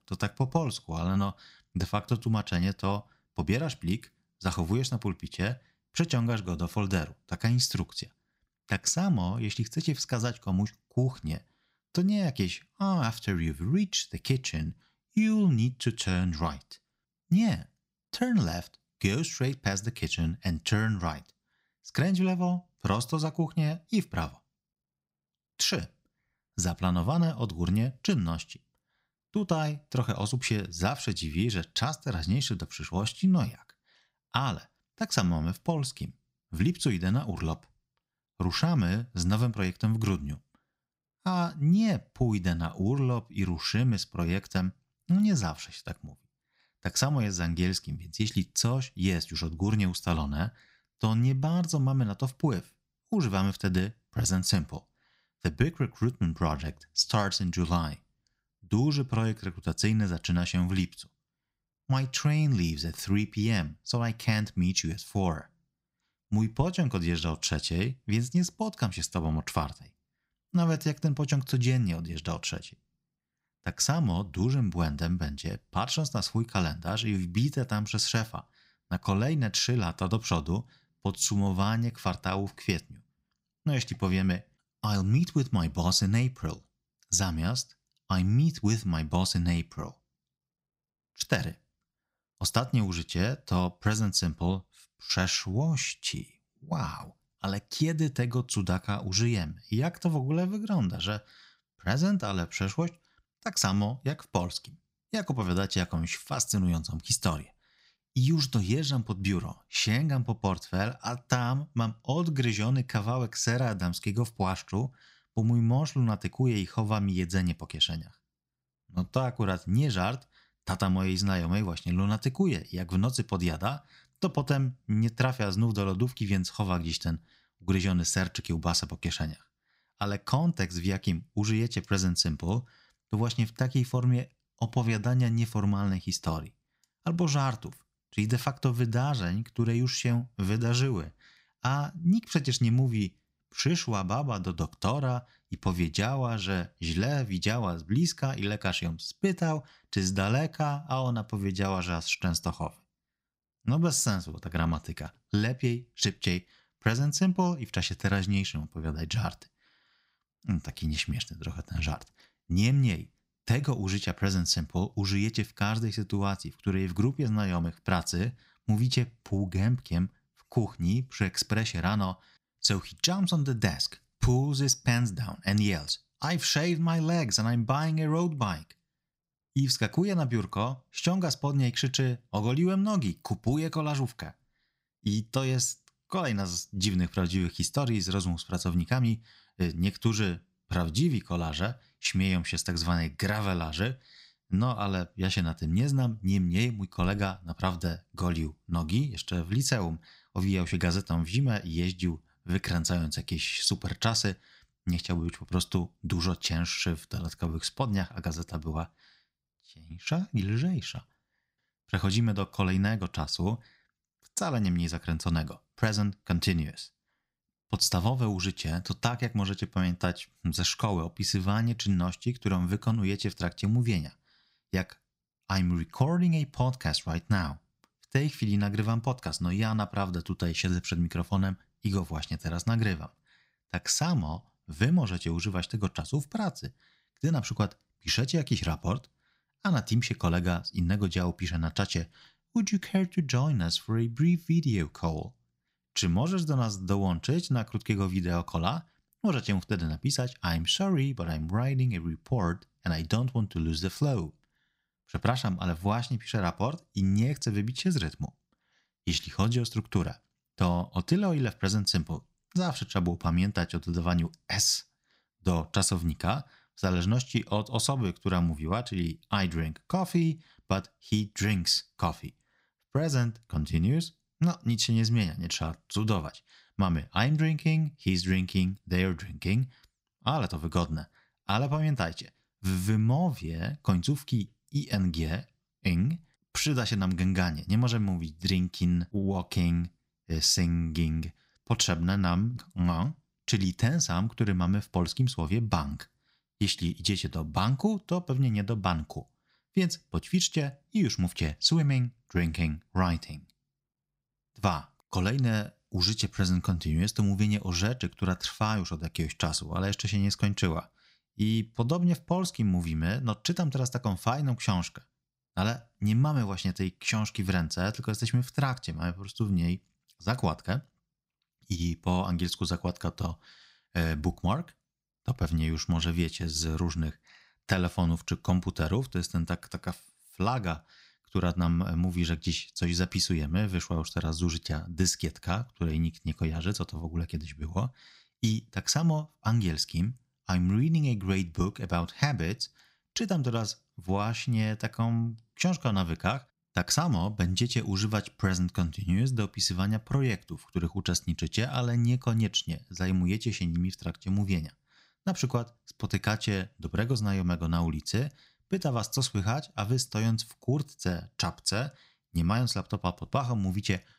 To tak po polsku, ale no, de facto tłumaczenie to pobierasz plik, zachowujesz na pulpicie, przeciągasz go do folderu. Taka instrukcja. Tak samo, jeśli chcecie wskazać komuś kuchnię, to nie jakieś: oh, After you've reached the kitchen, you'll need to turn right. Nie. Turn left, go straight past the kitchen and turn right. Skręć w lewo, prosto za kuchnię i w prawo. 3 Zaplanowane odgórnie czynności. Tutaj trochę osób się zawsze dziwi, że czas teraźniejszy do przyszłości no jak. Ale tak samo mamy w polskim: w lipcu idę na urlop, ruszamy z nowym projektem w grudniu. A nie pójdę na urlop i ruszymy z projektem no nie zawsze się tak mówi. Tak samo jest z angielskim, więc jeśli coś jest już odgórnie ustalone, to nie bardzo mamy na to wpływ. Używamy wtedy Present Simple. The big recruitment project starts in July. Duży projekt rekrutacyjny zaczyna się w lipcu. My train leaves at 3 p.m., so I can't meet you at 4. Mój pociąg odjeżdża o 3, więc nie spotkam się z tobą o 4. Nawet jak ten pociąg codziennie odjeżdża o 3. Tak samo dużym błędem będzie, patrząc na swój kalendarz i wbite tam przez szefa na kolejne 3 lata do przodu, podsumowanie kwartału w kwietniu. No jeśli powiemy, I'll meet with my boss in April zamiast I meet with my boss in April. 4. Ostatnie użycie to present simple w przeszłości. Wow, ale kiedy tego cudaka użyjemy? Jak to w ogóle wygląda, że prezent, ale przeszłość? Tak samo jak w polskim. Jak opowiadacie jakąś fascynującą historię? I już dojeżdżam pod biuro, sięgam po portfel, a tam mam odgryziony kawałek sera adamskiego w płaszczu, bo mój mąż lunatykuje i chowa mi jedzenie po kieszeniach. No to akurat nie żart: tata mojej znajomej właśnie lunatykuje. Jak w nocy podjada, to potem nie trafia znów do lodówki, więc chowa gdzieś ten ugryziony serczyk i kiełbasę po kieszeniach. Ale kontekst, w jakim użyjecie Present Simple, to właśnie w takiej formie opowiadania nieformalnej historii. Albo żartów. Czyli de facto wydarzeń, które już się wydarzyły. A nikt przecież nie mówi, przyszła baba do doktora i powiedziała, że źle widziała z bliska i lekarz ją spytał, czy z daleka, a ona powiedziała, że z szczęstochowy. No bez sensu bo ta gramatyka. Lepiej, szybciej, prezent simple i w czasie teraźniejszym opowiadać żarty. No, taki nieśmieszny trochę ten żart. Niemniej. Tego użycia Present Simple użyjecie w każdej sytuacji, w której w grupie znajomych w pracy mówicie półgębkiem w kuchni przy ekspresie rano. So he jumps on the desk, pulls his pants down and yells, I've shaved my legs and I'm buying a road bike. I wskakuje na biurko, ściąga spodnie i krzyczy: Ogoliłem nogi, kupuję kolarzówkę. I to jest kolejna z dziwnych, prawdziwych historii z rozmów z pracownikami. Niektórzy prawdziwi kolarze. Śmieją się z tak zwanej gravelarzy, no ale ja się na tym nie znam. Niemniej mój kolega naprawdę golił nogi, jeszcze w liceum, owijał się gazetą w zimę i jeździł, wykręcając jakieś super czasy. Nie chciał być po prostu dużo cięższy w dodatkowych spodniach, a gazeta była cieńsza i lżejsza. Przechodzimy do kolejnego czasu, wcale nie mniej zakręconego: Present Continuous. Podstawowe użycie to tak jak możecie pamiętać ze szkoły opisywanie czynności, którą wykonujecie w trakcie mówienia. Jak I'm recording a podcast right now. W tej chwili nagrywam podcast, no ja naprawdę tutaj siedzę przed mikrofonem i go właśnie teraz nagrywam. Tak samo wy możecie używać tego czasu w pracy, gdy na przykład piszecie jakiś raport, a na tym się kolega z innego działu pisze na czacie. Would you care to join us for a brief video call? Czy możesz do nas dołączyć na krótkiego wideokola? Możecie mu wtedy napisać I'm sorry, but I'm writing a report and I don't want to lose the flow. Przepraszam, ale właśnie piszę raport i nie chcę wybić się z rytmu. Jeśli chodzi o strukturę, to o tyle o ile w Present Simple zawsze trzeba było pamiętać o dodawaniu S do czasownika w zależności od osoby, która mówiła, czyli I drink coffee, but he drinks coffee. W Present continues. No, nic się nie zmienia, nie trzeba cudować. Mamy I'm drinking, he's drinking, they're drinking, ale to wygodne. Ale pamiętajcie, w wymowie końcówki ing, ing, przyda się nam gęganie. Nie możemy mówić drinking, walking, singing. Potrzebne nam ng, czyli ten sam, który mamy w polskim słowie bank. Jeśli idziecie do banku, to pewnie nie do banku. Więc poćwiczcie i już mówcie swimming, drinking, writing. Dwa. Kolejne użycie present continuous to mówienie o rzeczy, która trwa już od jakiegoś czasu, ale jeszcze się nie skończyła. I podobnie w polskim mówimy: no, czytam teraz taką fajną książkę, ale nie mamy właśnie tej książki w ręce, tylko jesteśmy w trakcie. Mamy po prostu w niej zakładkę. I po angielsku zakładka to bookmark. To pewnie już może wiecie z różnych telefonów czy komputerów. To jest ten tak, taka flaga. Która nam mówi, że gdzieś coś zapisujemy. Wyszła już teraz z użycia dyskietka, której nikt nie kojarzy, co to w ogóle kiedyś było. I tak samo w angielskim. I'm reading a great book about habits. Czytam teraz właśnie taką książkę o nawykach. Tak samo będziecie używać present continuous do opisywania projektów, w których uczestniczycie, ale niekoniecznie zajmujecie się nimi w trakcie mówienia. Na przykład spotykacie dobrego znajomego na ulicy pyta was co słychać, a wy stojąc w kurtce, czapce, nie mając laptopa pod pachą, mówicie